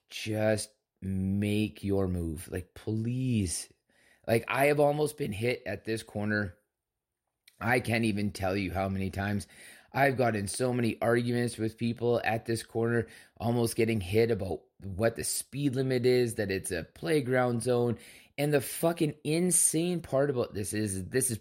just make your move like please like i have almost been hit at this corner I can't even tell you how many times I've gotten so many arguments with people at this corner almost getting hit about what the speed limit is that it's a playground zone and the fucking insane part about this is this is